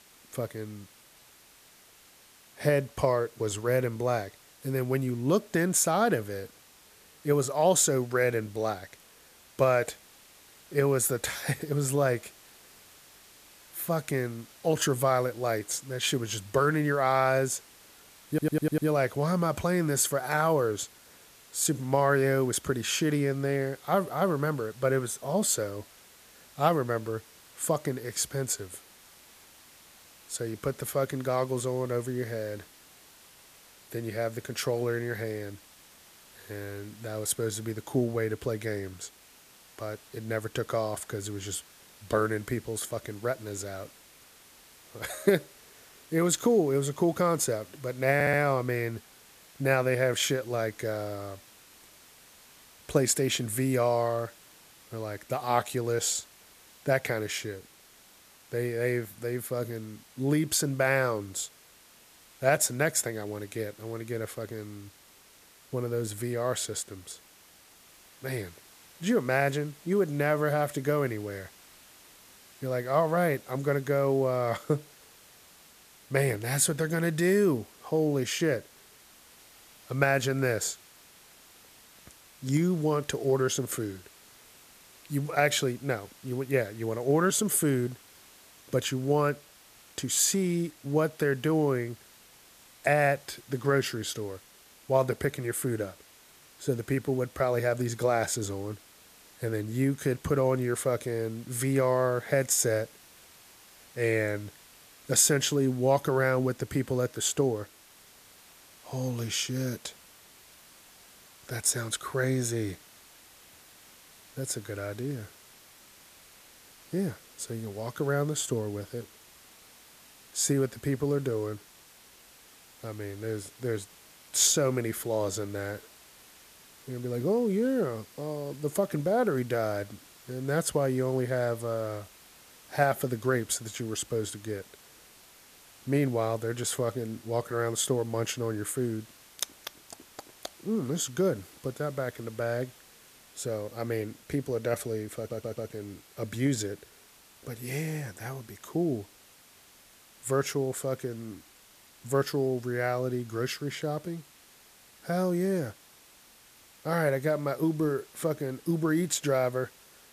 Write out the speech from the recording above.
fucking head part was red and black, and then when you looked inside of it, it was also red and black, but it was the t- it was like fucking ultraviolet lights. That shit was just burning your eyes. You're like, why am I playing this for hours? Super Mario was pretty shitty in there. I, I remember it, but it was also, I remember, fucking expensive. So you put the fucking goggles on over your head. Then you have the controller in your hand. And that was supposed to be the cool way to play games. But it never took off because it was just burning people's fucking retinas out. it was cool. It was a cool concept. But now, I mean, now they have shit like, uh, PlayStation VR or like the Oculus, that kind of shit. They, they've, they've fucking leaps and bounds. That's the next thing I want to get. I want to get a fucking one of those VR systems. Man, did you imagine? You would never have to go anywhere. You're like, all right, I'm going to go. Uh, Man, that's what they're going to do. Holy shit. Imagine this you want to order some food you actually no you yeah you want to order some food but you want to see what they're doing at the grocery store while they're picking your food up so the people would probably have these glasses on and then you could put on your fucking vr headset and essentially walk around with the people at the store holy shit that sounds crazy. That's a good idea. Yeah, so you can walk around the store with it, see what the people are doing. I mean, there's there's so many flaws in that. you to be like, oh yeah, uh, the fucking battery died, and that's why you only have uh, half of the grapes that you were supposed to get. Meanwhile, they're just fucking walking around the store munching on your food. Mm, this is good. Put that back in the bag. So, I mean, people are definitely fucking abuse it. But yeah, that would be cool. Virtual fucking virtual reality grocery shopping. Hell yeah. All right, I got my Uber fucking Uber Eats driver.